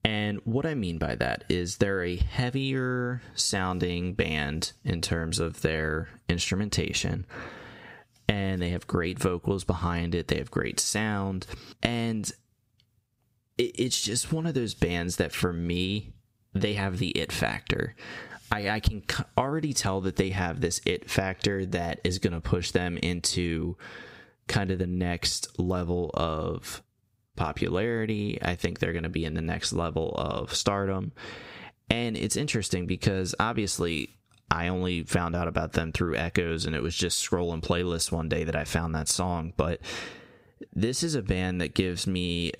And what I mean by that is they're a heavier sounding band in terms of their instrumentation. And they have great vocals behind it. They have great sound. And it's just one of those bands that, for me, they have the it factor. I, I can already tell that they have this it factor that is going to push them into. Kind of the next level of popularity. I think they're going to be in the next level of stardom. And it's interesting because obviously I only found out about them through Echoes and it was just scrolling playlists one day that I found that song. But this is a band that gives me